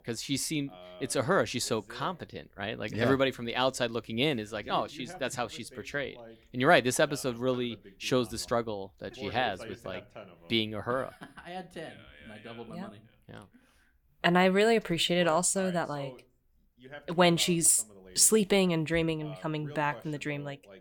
she seemed—it's a her, She's so competent, right? Like yeah. everybody from the outside looking in is like, "Oh, she's—that's how she's portrayed." And you're right. This episode really shows the struggle that she has with like being a hero. Yeah. Yeah. And I really appreciated also that like when she's sleeping and dreaming and coming back from the dream, like